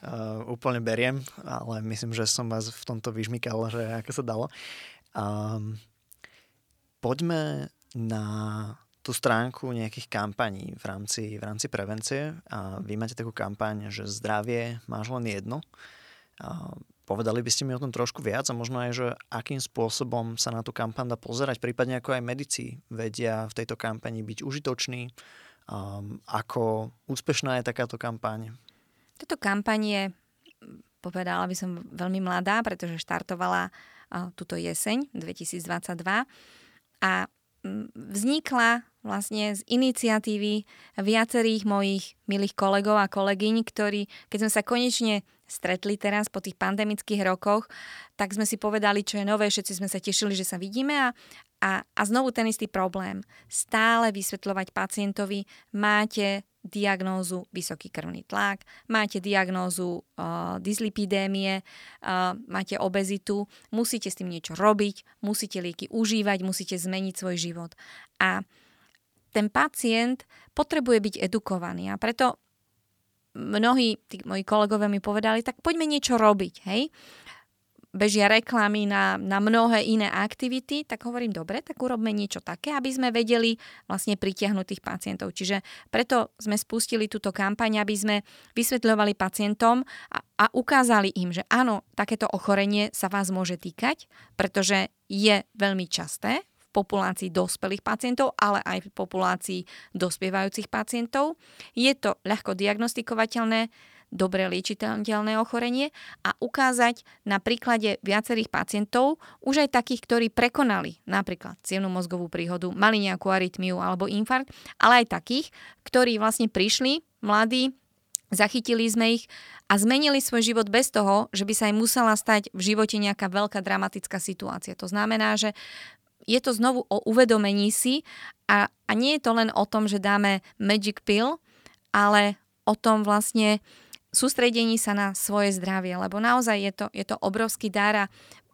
E, úplne beriem, ale myslím, že som vás v tomto vyžmikal, že ako sa dalo. E, poďme na tú stránku nejakých kampaní v rámci, v rámci prevencie. E, vy máte takú kampaň, že zdravie máš len jedno. E, Povedali by ste mi o tom trošku viac a možno aj, že akým spôsobom sa na tú kampaň dá pozerať, prípadne ako aj medici vedia v tejto kampani byť užitoční, um, ako úspešná je takáto kampaň. Toto kampanie, povedala by som, veľmi mladá, pretože štartovala tuto uh, túto jeseň 2022 a m, vznikla vlastne z iniciatívy viacerých mojich milých kolegov a kolegyň, ktorí, keď som sa konečne stretli teraz po tých pandemických rokoch, tak sme si povedali, čo je nové, všetci sme sa tešili, že sa vidíme a, a, a znovu ten istý problém. Stále vysvetľovať pacientovi, máte diagnózu vysoký krvný tlak, máte diagnózu uh, dyslipidémie, uh, máte obezitu, musíte s tým niečo robiť, musíte lieky užívať, musíte zmeniť svoj život. A ten pacient potrebuje byť edukovaný a preto Mnohí tí moji kolegovia mi povedali, tak poďme niečo robiť, hej. Bežia reklamy na, na mnohé iné aktivity, tak hovorím, dobre, tak urobme niečo také, aby sme vedeli vlastne pritiahnuť tých pacientov. Čiže preto sme spustili túto kampaň, aby sme vysvetľovali pacientom a, a ukázali im, že áno, takéto ochorenie sa vás môže týkať, pretože je veľmi časté populácii dospelých pacientov, ale aj v populácii dospievajúcich pacientov. Je to ľahko diagnostikovateľné, dobre liečiteľné ochorenie a ukázať na príklade viacerých pacientov, už aj takých, ktorí prekonali napríklad cievnú mozgovú príhodu, mali nejakú arytmiu alebo infarkt, ale aj takých, ktorí vlastne prišli, mladí, zachytili sme ich a zmenili svoj život bez toho, že by sa im musela stať v živote nejaká veľká dramatická situácia. To znamená, že je to znovu o uvedomení si a, a nie je to len o tom, že dáme Magic Pill, ale o tom vlastne sústredení sa na svoje zdravie. Lebo naozaj je to, je to obrovský dar a